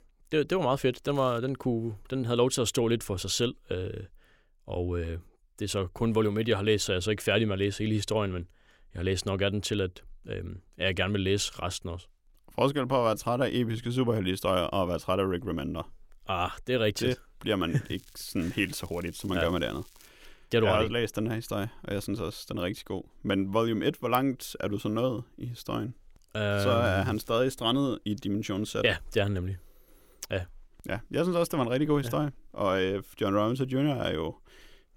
det, det var meget fedt. Den, var, den, kunne, den havde lov til at stå lidt for sig selv, øh, og øh, det er så kun volume 1, jeg har læst, så jeg er så ikke færdig med at læse hele historien, men jeg har læst nok af den til, at øh, jeg gerne vil læse resten også. Forskellen på at være træt af episke historier og at være træt af regrementer. Ah, det er rigtigt. Det bliver man ikke sådan helt så hurtigt, som man ja. gør med det andet. Jeg har også læst den her historie, og jeg synes også, at den er rigtig god. Men volume 1, hvor langt er du så nået i historien? Uh... så er han stadig strandet i Dimension Z. Ja, yeah, det er han nemlig. Yeah. Ja. Jeg synes også, at det var en rigtig god historie. Yeah. Og John Robinson Jr. er jo